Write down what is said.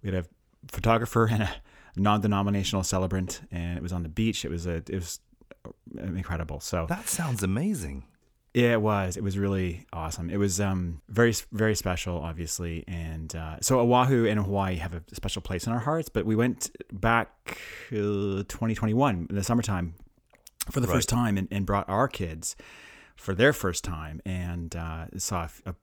we had a photographer and a non-denominational celebrant, and it was on the beach. It was a it was incredible. So that sounds amazing. Yeah, it was. It was really awesome. It was um, very, very special, obviously. And uh, so, Oahu and Hawaii have a special place in our hearts. But we went back uh, 2021 in the summertime for the right. first time, and, and brought our kids for their first time, and uh, saw a, f- a